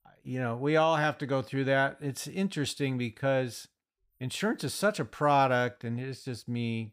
you know we all have to go through that it's interesting because insurance is such a product and it's just me